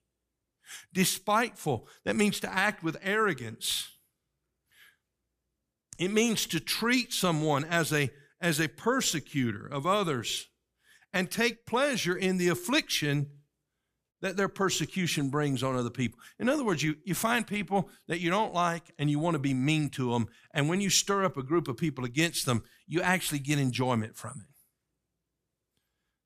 Despiteful, that means to act with arrogance. It means to treat someone as a, as a persecutor of others and take pleasure in the affliction. That their persecution brings on other people. In other words, you, you find people that you don't like and you want to be mean to them, and when you stir up a group of people against them, you actually get enjoyment from it.